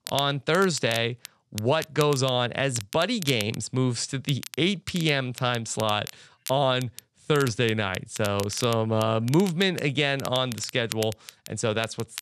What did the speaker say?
on Thursday what goes on as Buddy Games moves to the 8 p.m. time slot on Thursday night. So, some uh, movement again on the schedule. And so, that's what's